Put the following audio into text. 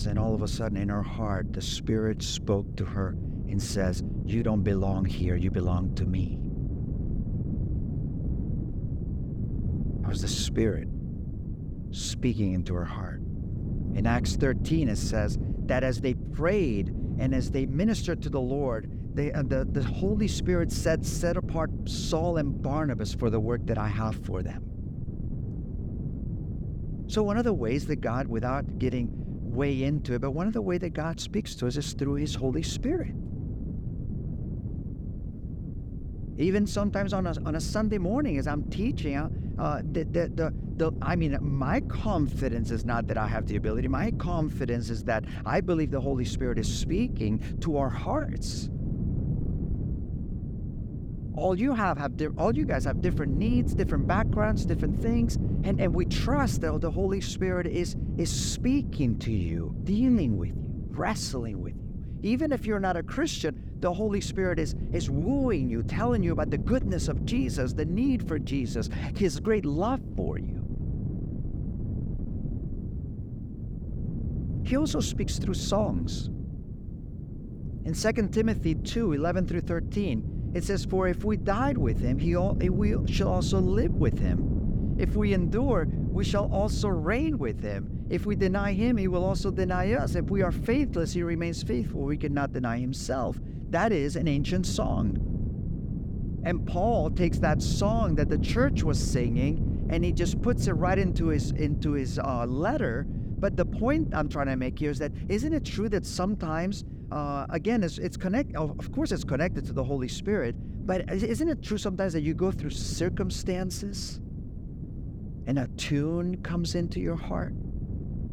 and all of a sudden in her heart the spirit spoke to her and says you don't belong here you belong to me That was the spirit speaking into her heart in acts 13 it says that as they prayed and as they ministered to the Lord, they, uh, the, the Holy Spirit said, Set apart Saul and Barnabas for the work that I have for them. So, one of the ways that God, without getting way into it, but one of the ways that God speaks to us is through his Holy Spirit. Even sometimes on a on a Sunday morning, as I'm teaching, uh, uh, the, the the the I mean, my confidence is not that I have the ability. My confidence is that I believe the Holy Spirit is speaking to our hearts. All you have have di- all you guys have different needs, different backgrounds, different things, and and we trust that the Holy Spirit is is speaking to you, dealing with you, wrestling with you. Even if you're not a Christian, the Holy Spirit is, is wooing you, telling you about the goodness of Jesus, the need for Jesus, his great love for you. He also speaks through songs. In 2 Timothy two, eleven through 13, it says, For if we died with him, we shall also live with him. If we endure, we shall also reign with him. If we deny him, he will also deny us. If we are faithless, he remains faithful. We cannot deny himself. That is an ancient song. And Paul takes that song that the church was singing, and he just puts it right into his into his uh, letter. But the point I'm trying to make here is that isn't it true that sometimes, uh, again, it's, it's connect, Of course, it's connected to the Holy Spirit. But isn't it true sometimes that you go through circumstances? And a tune comes into your heart,